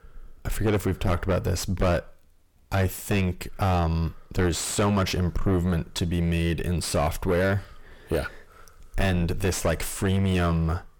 I forget if we've talked about this, but I think um, there is so much improvement to be made in software. Yeah, and this like freemium